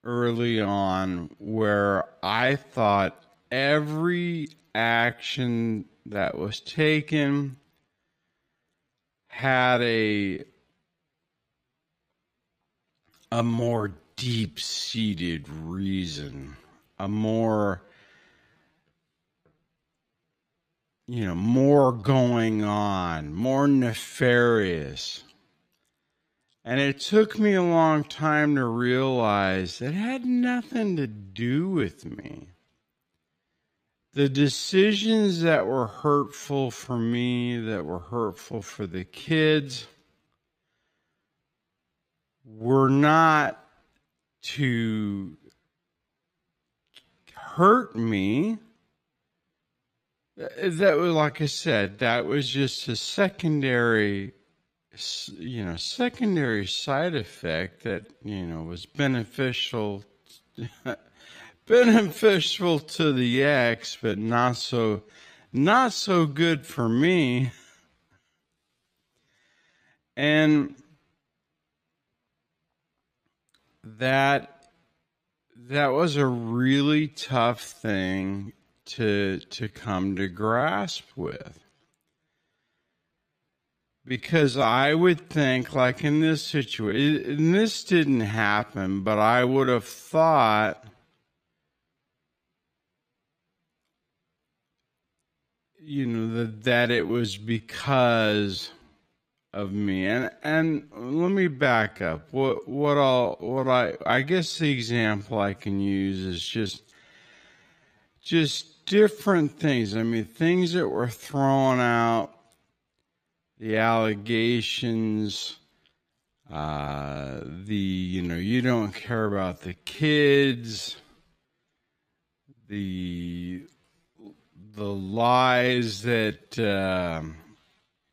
early on where I thought every action that was taken, Had a a more deep seated reason, a more you know more going on, more nefarious, and it took me a long time to realize it had nothing to do with me. The decisions that were hurtful for me, that were hurtful for the kids, were not to hurt me. That, like I said, that was just a secondary you know secondary side effect that you know was beneficial beneficial to the ex, but not so not so good for me and that that was a really tough thing to to come to grasp with because i would think like in this situation and this didn't happen but i would have thought you know that that it was because of me and and let me back up what what I'll, what i i guess the example i can use is just just different things i mean things that were thrown out the allegations uh, the you know you don't care about the kids the the lies that uh,